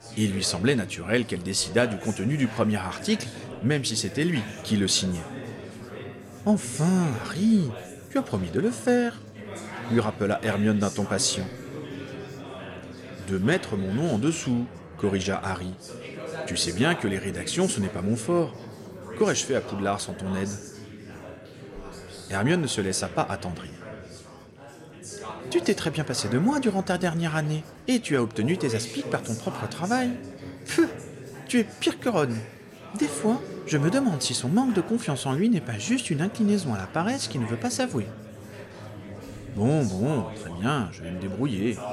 et il lui semblait naturel qu'elle décida du contenu du premier article, même si c'était lui qui le signait. Enfin, Harry, tu as promis de le faire, lui rappela Hermione d'un ton patient. De mettre mon nom en dessous, corrigea Harry. Tu sais bien que les rédactions, ce n'est pas mon fort. Qu'aurais-je fait à Poudlard sans ton aide? Hermione ne se laissa pas attendrir. Tu t'es très bien passé de moi durant ta dernière année, et tu as obtenu tes aspics par ton propre travail. Peu, tu es pire que Ronne. Des fois. Je me demande si son manque de confiance en lui n'est pas juste une inclinaison à la paresse qui ne veut pas s'avouer. Bon, bon, très bien, je vais me débrouiller,